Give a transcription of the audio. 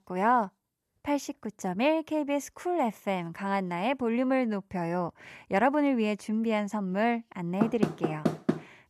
89.1 KBS 쿨 FM 강한나의 볼륨을 높여요. 여러분을 위해 준비한 선물 안내해 드릴게요.